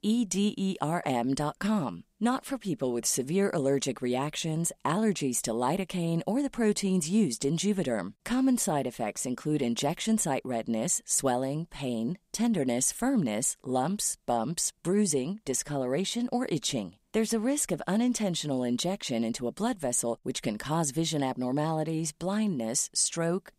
E D E R M.com not for people with severe allergic reactions allergies to lidocaine or the proteins used in juvederm common side effects include injection site redness swelling pain tenderness firmness lumps bumps bruising discoloration or itching there's a risk of unintentional injection into a blood vessel which can cause vision abnormalities blindness stroke